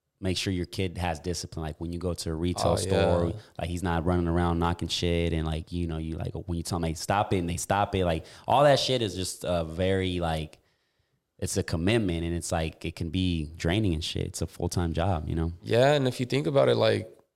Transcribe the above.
make sure your kid has discipline. Like when you go to a retail oh, store, yeah. like he's not running around knocking shit. And like, you know, you like when you tell me like, stop it and they stop it. Like all that shit is just a very, like it's a commitment and it's like, it can be draining and shit. It's a full-time job, you know? Yeah. And if you think about it, like